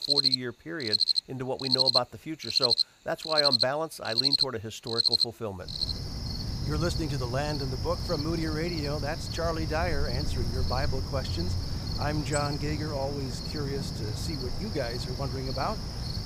40 year period into what we know about the future. So, that's why on balance, I lean toward a historical fulfillment. You're listening to The Land and the Book from Moody Radio. That's Charlie Dyer answering your Bible questions. I'm John Gager, always curious to see what you guys are wondering about.